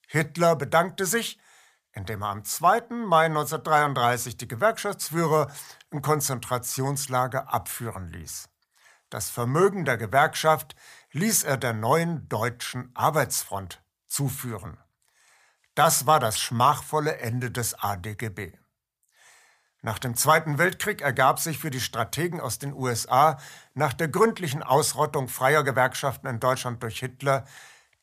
Hitler bedankte sich, indem er am 2. Mai 1933 die Gewerkschaftsführer in Konzentrationslager abführen ließ. Das Vermögen der Gewerkschaft ließ er der neuen deutschen Arbeitsfront zuführen. Das war das schmachvolle Ende des ADGB. Nach dem Zweiten Weltkrieg ergab sich für die Strategen aus den USA, nach der gründlichen Ausrottung freier Gewerkschaften in Deutschland durch Hitler,